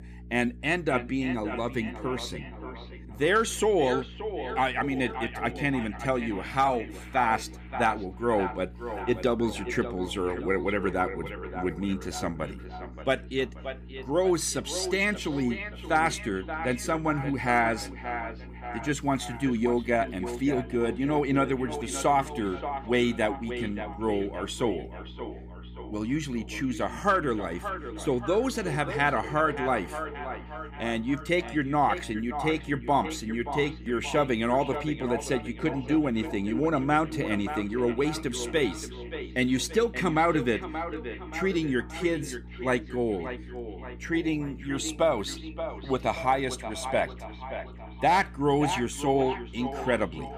and end up being a loving person their soul i, I mean it, it i can't even tell you how fast that will grow but it doubles or triples or whatever that would would mean to somebody but it grows substantially faster than someone who has that just wants to do yoga and feel good, you know, in other words, the softer way that we can grow our soul, will usually choose a harder life. So, those that have had a hard life, and you take your knocks, and you take your bumps, and you take your shoving, and all the people that said you couldn't do anything, you won't amount to anything, you're a waste of space, and you still come out of it treating your kids like gold, treating your spouse with the highest respect. That grows your soul incredibly.